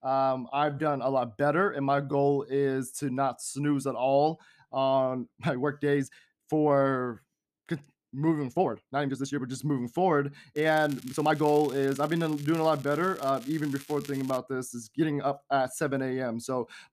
um, i've done a lot better and my goal is to not snooze at all on my work days for moving forward not even just this year but just moving forward and so my goal is i've been doing a lot better uh, even before thinking about this is getting up at 7 a.m so